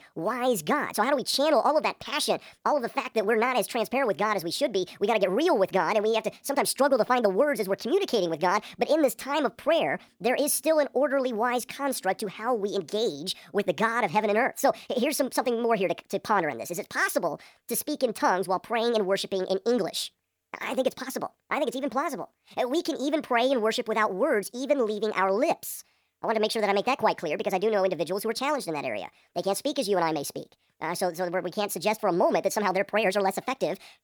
wise God. So, how do we channel all of that passion, all of the fact that we're not as transparent with God as we should be? We got to get real with God, and we have to sometimes struggle to find the words as we're communicating with God. But in this time of prayer, there is still an orderly wise construct to how we engage with the God of heaven and Earth. So here's some, something more here to, to ponder in this. Is it possible to speak in tongues while praying and worshiping in English? I think it's possible. I think it's even plausible. We can even pray and worship without words, even leaving our lips. I want to make sure that I make that quite clear because I do know individuals who are challenged in that area. They can't speak as you and I may speak, uh, so so we're, we can't suggest for a moment that somehow their prayers are less effective